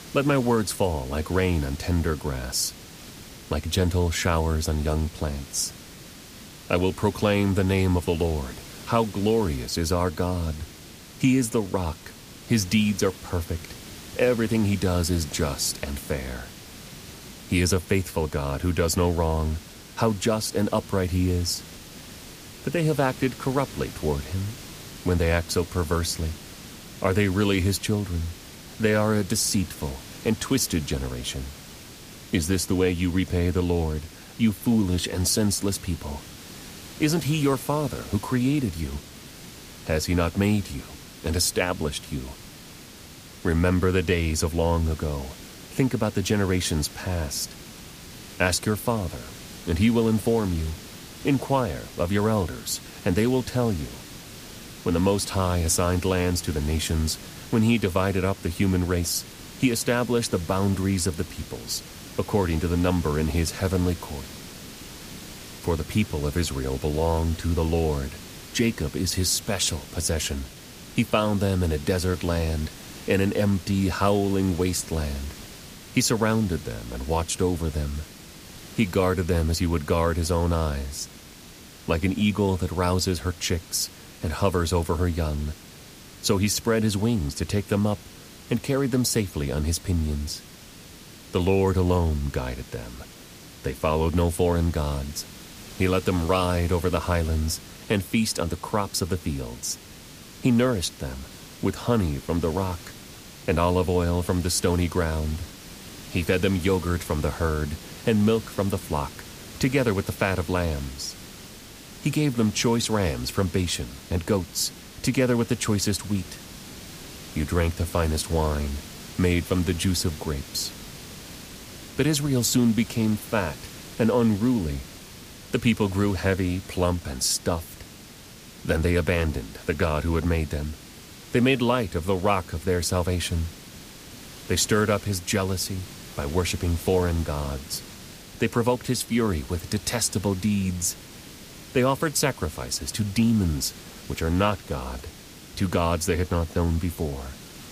Let my words fall like rain on tender grass, like gentle showers on young plants. I will proclaim the name of the Lord. How glorious is our God! He is the rock. His deeds are perfect. Everything he does is just and fair. He is a faithful God who does no wrong. How just and upright he is. But they have acted corruptly toward him, when they act so perversely. Are they really his children? They are a deceitful and twisted generation. Is this the way you repay the Lord, you foolish and senseless people? Isn't he your father who created you? Has he not made you and established you? Remember the days of long ago. Think about the generations past. Ask your father, and he will inform you. Inquire of your elders, and they will tell you. When the Most High assigned lands to the nations, when he divided up the human race, he established the boundaries of the peoples, according to the number in his heavenly court. For the people of Israel belong to the Lord. Jacob is his special possession. He found them in a desert land, in an empty, howling wasteland. He surrounded them and watched over them. He guarded them as he would guard his own eyes like an eagle that rouses her chicks and hovers over her young. So he spread his wings to take them up and carried them safely on his pinions. The Lord alone guided them. They followed no foreign gods. He let them ride over the highlands and feast on the crops of the fields. He nourished them with honey from the rock and olive oil from the stony ground. He fed them yogurt from the herd and milk from the flock, together with the fat of lambs. He gave them choice rams from Bashan and goats, together with the choicest wheat. You drank the finest wine, made from the juice of grapes. But Israel soon became fat and unruly. The people grew heavy, plump, and stuffed. Then they abandoned the God who had made them. They made light of the rock of their salvation. They stirred up his jealousy by worshipping foreign gods. They provoked his fury with detestable deeds. They offered sacrifices to demons, which are not God, to gods they had not known before,